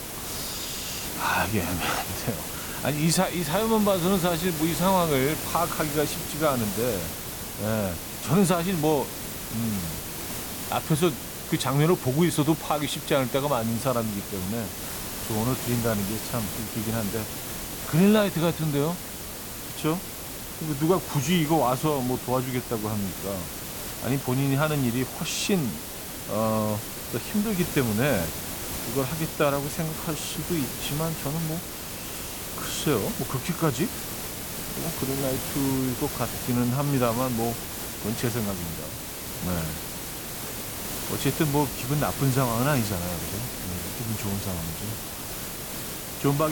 아~ 이게 예, 애데요 아니 이사이 사연만 이 봐서는 사실 뭐~ 이 상황을 파악하기가 쉽지가 않은데 에~ 예, 저는 사실 뭐~ 음~ 앞에서 그 장면을 보고 있어도 파악이 쉽지 않을 때가 많은 사람이기 때문에 조언을 드린다는 게참 웃기긴 한데 그린라이트 같은데요 그쵸 이거 누가 굳이 이거 와서 뭐~ 도와주겠다고 합니까 아니 본인이 하는 일이 훨씬 어~ 더 힘들기 때문에 이걸 하겠다라고 생각할 수도 있지만 저는 뭐 글쎄요 뭐 그렇게까지 조금 그린라이트일 것 같기는 합니다만 뭐개건제 생각입니다. 네 어쨌든 뭐 기분 나쁜 상황은 아니잖아요 그죠? 네, 기분 좋은 상황이죠.